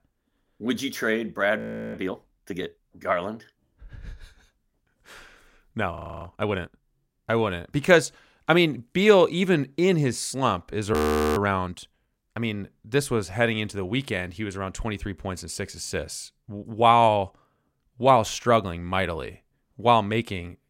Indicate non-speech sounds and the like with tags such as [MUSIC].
Would you trade Brad Beal to get Garland? [LAUGHS] no, I wouldn't. I wouldn't. Because I mean Beal even in his slump is around I mean this was heading into the weekend he was around 23 points and 6 assists while while struggling mightily while making,